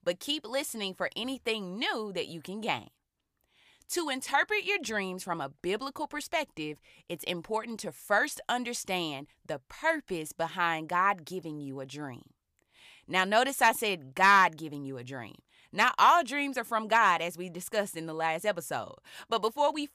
But keep listening for anything new that you can gain. To interpret your dreams from a biblical perspective, it's important to first understand the purpose behind God giving you a dream. Now, notice I said God giving you a dream. Not all dreams are from God, as we discussed in the last episode. But before we